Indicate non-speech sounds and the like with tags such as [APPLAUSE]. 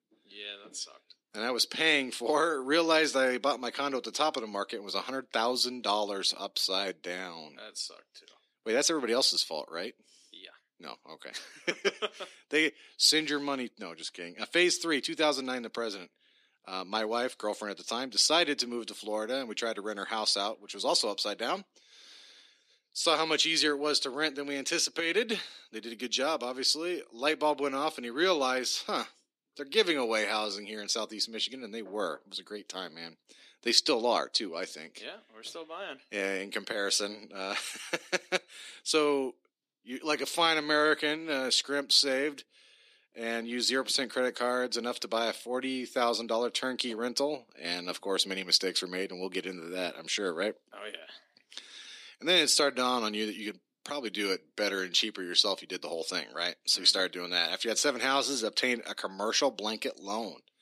that sucked and i was paying for it. realized i bought my condo at the top of the market and was $100000 upside down that sucked too wait that's everybody else's fault right yeah no okay [LAUGHS] [LAUGHS] they send your money no just kidding a phase 3 2009 the president uh my wife girlfriend at the time decided to move to Florida and we tried to rent her house out which was also upside down. Saw how much easier it was to rent than we anticipated. They did a good job obviously. Light bulb went off and he realized, "Huh, they're giving away housing here in Southeast Michigan and they were." It was a great time, man. They still are, too, I think. Yeah, we're still buying. Yeah, in comparison. Uh [LAUGHS] So you like a fine American uh, scrimp saved and use 0% credit cards enough to buy a $40,000 turnkey rental and of course many mistakes were made and we'll get into that I'm sure right oh yeah and then it started dawn on, on you that you could probably do it better and cheaper yourself you did the whole thing right so mm-hmm. you started doing that after you had seven houses obtained a commercial blanket loan